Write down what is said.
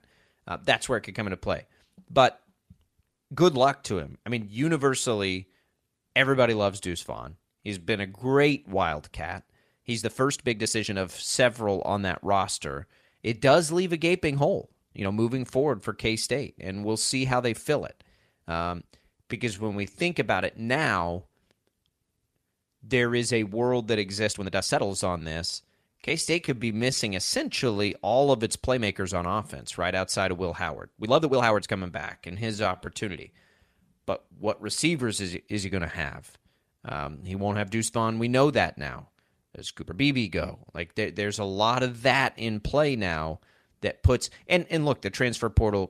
uh, that's where it could come into play. But good luck to him. I mean, universally, everybody loves Deuce Vaughn. He's been a great Wildcat. He's the first big decision of several on that roster. It does leave a gaping hole, you know, moving forward for K State, and we'll see how they fill it. Um, because when we think about it now, there is a world that exists when the dust settles on this. K State could be missing essentially all of its playmakers on offense, right outside of Will Howard. We love that Will Howard's coming back and his opportunity, but what receivers is he, is he going to have? Um, he won't have Deuce Vaughn. We know that now. As Cooper Beebe go, Like there, there's a lot of that in play now that puts. and And look, the transfer portal